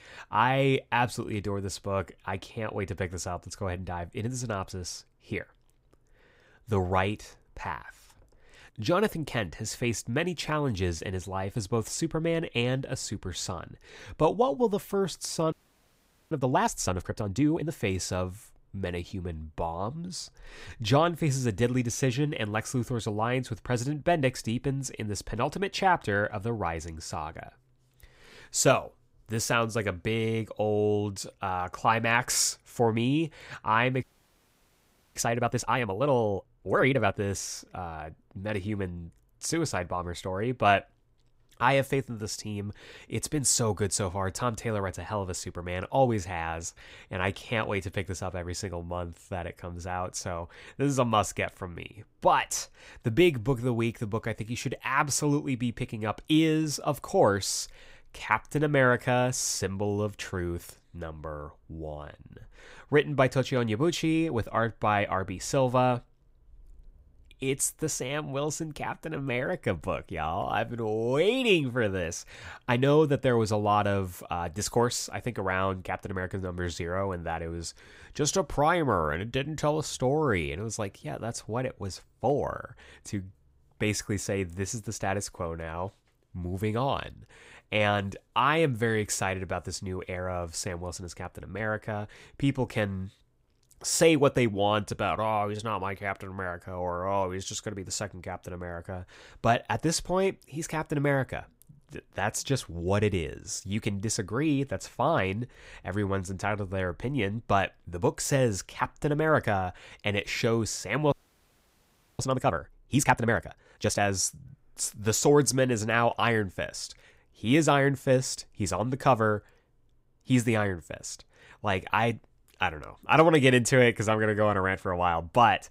I absolutely adore this book. I can't wait to pick this up. Let's go ahead and dive into the synopsis here. The Right Path. Jonathan Kent has faced many challenges in his life as both Superman and a Super Son. But what will the first son of the last son of Krypton do in the face of many-human bombs? Jon faces a deadly decision, and Lex Luthor's alliance with President Bendix deepens in this penultimate chapter of the Rising Saga. So, this sounds like a big old uh, climax for me. I'm excited about this. I am a little worried about this uh, metahuman suicide bomber story, but I have faith in this team. It's been so good so far. Tom Taylor writes a hell of a Superman, always has, and I can't wait to pick this up every single month that it comes out. So, this is a must get from me. But the big book of the week, the book I think you should absolutely be picking up is, of course,. Captain America Symbol of Truth number one written by Tochi Onyebuchi with art by R.B. Silva it's the Sam Wilson Captain America book y'all I've been waiting for this I know that there was a lot of uh, discourse I think around Captain America number zero and that it was just a primer and it didn't tell a story and it was like yeah that's what it was for to basically say this is the status quo now moving on and I am very excited about this new era of Sam Wilson as Captain America. People can say what they want about, oh, he's not my Captain America, or oh, he's just going to be the second Captain America. But at this point, he's Captain America. Th- that's just what it is. You can disagree, that's fine. Everyone's entitled to their opinion. But the book says Captain America, and it shows Sam Wilson on the cover. He's Captain America, just as the swordsman is now Iron Fist. He is Iron Fist, he's on the cover, he's the Iron Fist. Like I, I don't know. I don't want to get into it because I'm gonna go on a rant for a while, but